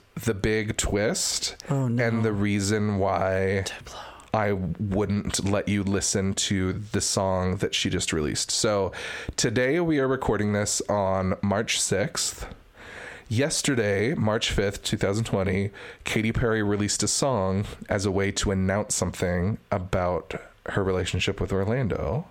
the big twist oh, no. and the reason why I wouldn't let you listen to the song that she just released. So today we are recording this on March sixth. Yesterday, March 5th, 2020, Katy Perry released a song as a way to announce something about her relationship with Orlando.